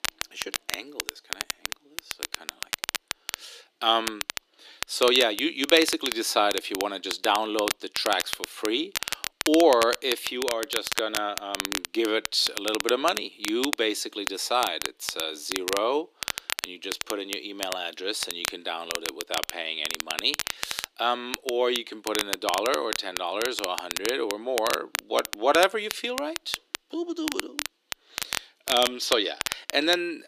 I should angle this. Can I angle this? Like, kind of like. Um, so, yeah, you, you basically decide if you want to just download the tracks for free or if you are just going to um, give it a little bit of money. You basically decide. It's uh, zero. And you just put in your email address and you can download it without paying any money. Um, or you can put in a dollar or $10 or a hundred or more, what, whatever you feel right. Um, so, yeah. And then